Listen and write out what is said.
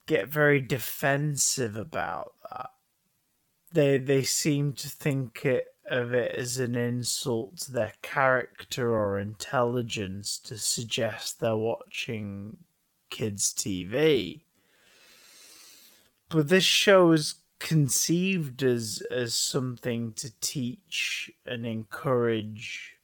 get very defensive about that they they seem to think of it as an insult to their character or intelligence to suggest they're watching kids t v but this show is conceived as as something to teach and encourage